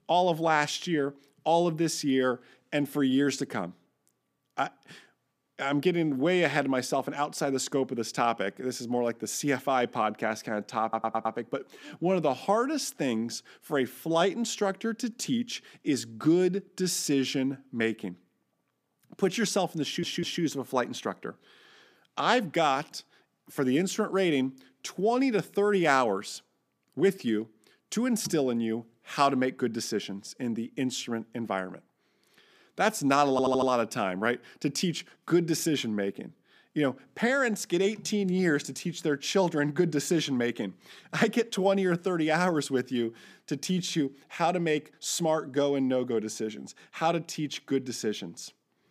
all of last year, all of this year, and for years to come. I, I'm getting way ahead of myself and outside the scope of this topic. This is more like the CFI podcast kind of topic. But one of the hardest things for a flight instructor to teach is good decision making. Put yourself in the shoes of a flight instructor. I've got, for the instrument rating, 20 to 30 hours with you to instill in you how to make good decisions in the instrument environment. That's not a lot of time, right? To teach good decision making. You know, parents get 18 years to teach their children good decision making. I get 20 or 30 hours with you to teach you how to make smart go and no go decisions, how to teach good decisions.